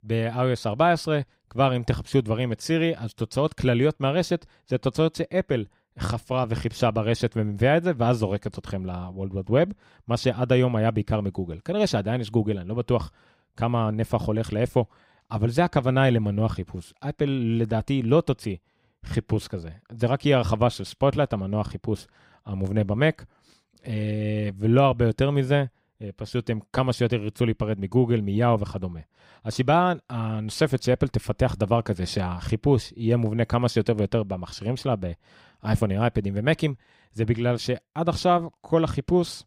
ב ios 14 כבר אם תחפשו דברים את סירי, אז תוצאות כלליות מהרשת זה תוצאות שאפל חפרה וחיפשה ברשת ומביאה את זה, ואז זורקת אתכם ל world Wide Web, מה שעד היום היה בעיקר מגוגל. כנראה שעדיין יש גוגל, אני לא בטוח כמה נפח הולך לאיפה, אבל זה הכוונה היא למנוע חיפוש. אפל לדעתי לא תוציא חיפוש כזה. זה רק יהיה הרחבה של ספוטלייט, המנוע חיפוש המובנה במק, ולא הרבה יותר מזה. פשוט הם כמה שיותר ירצו להיפרד מגוגל, מיהו וכדומה. השיבה הנוספת שאפל תפתח דבר כזה, שהחיפוש יהיה מובנה כמה שיותר ויותר במכשירים שלה, באייפונים, אייפדים ומקים, זה בגלל שעד עכשיו כל